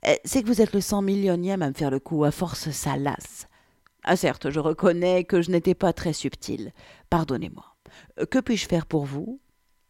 Euh, c'est que vous êtes le cent millionième à me faire le coup, à force ça lasse Ah, certes, je reconnais que je n'étais pas très subtil. Pardonnez-moi. Que puis je faire pour vous?